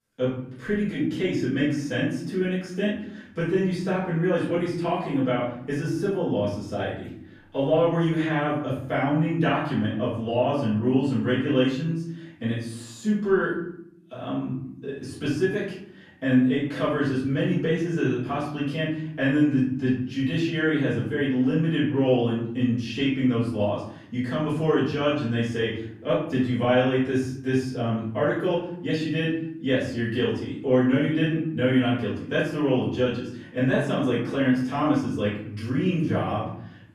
a pretty good case it makes sense to an extent but then you stop and realize what he's talking about is a civil law society a law where you have a founding document of laws and rules and regulations, and it's super um, specific, and it covers as many bases as it possibly can. And then the, the judiciary has a very limited role in, in shaping those laws. You come before a judge, and they say, oh, did you violate this this um, article?" "Yes, you did." "Yes, you're guilty." Or "No, you didn't." "No, you're not guilty." That's the role of judges, and that sounds like Clarence Thomas's like dream job